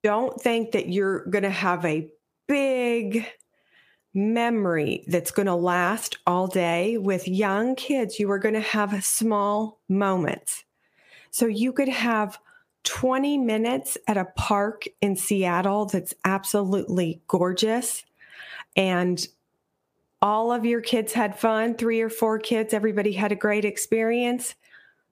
don't think that you're going to have a big. Memory that's going to last all day with young kids. You are going to have small moments. So you could have 20 minutes at a park in Seattle that's absolutely gorgeous, and all of your kids had fun three or four kids, everybody had a great experience.